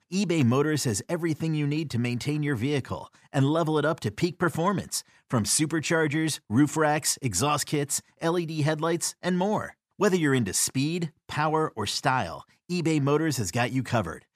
eBay Motors has everything you need to maintain your vehicle and level it up to peak performance from superchargers, roof racks, exhaust kits, LED headlights, and more. Whether you're into speed, power, or style, eBay Motors has got you covered.